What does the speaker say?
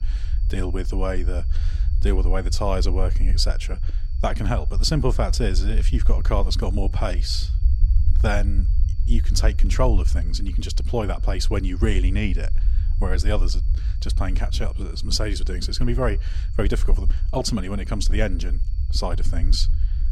deal with the way the deal with the way the tires are working, etc. That can help. But the simple fact is, if you've got a car that's got more pace, then you can take control of things and you can just deploy that pace when you really need it. Whereas the others are just playing catch up as Mercedes are doing. So it's going to be very, very difficult for them. Ultimately, when it comes to the engine side of things,